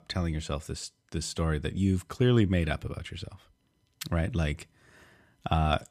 telling yourself this this story that you've clearly made up about yourself, right? Like, uh,